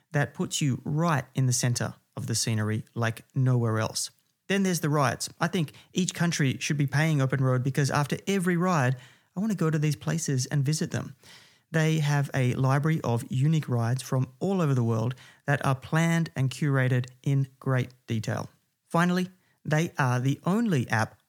that puts you right in the centre of the scenery like nowhere else then there's the rides i think each country should be paying open road because after every ride i want to go to these places and visit them they have a library of unique rides from all over the world that are planned and curated in great detail finally they are the only app